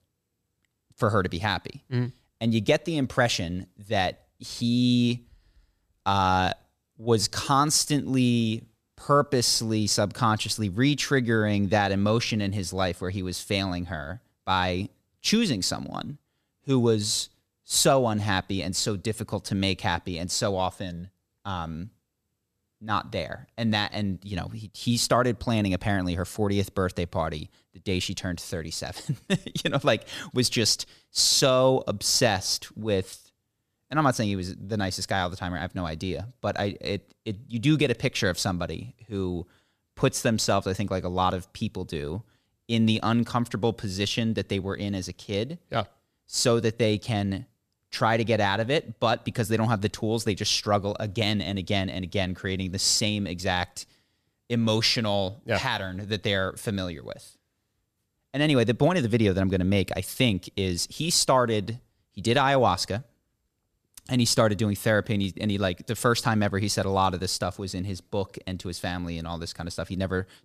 for her to be happy. Mm. And you get the impression that he uh, was constantly, purposely, subconsciously re triggering that emotion in his life where he was failing her by choosing someone. Who was so unhappy and so difficult to make happy, and so often um, not there. And that, and you know, he, he started planning apparently her 40th birthday party the day she turned 37, you know, like was just so obsessed with. And I'm not saying he was the nicest guy all the time, or I have no idea, but I, it, it, you do get a picture of somebody who puts themselves, I think, like a lot of people do, in the uncomfortable position that they were in as a kid. Yeah. So that they can try to get out of it. But because they don't have the tools, they just struggle again and again and again, creating the same exact emotional yeah. pattern that they're familiar with. And anyway, the point of the video that I'm going to make, I think, is he started, he did ayahuasca and he started doing therapy. And he, and he, like, the first time ever he said a lot of this stuff was in his book and to his family and all this kind of stuff. He never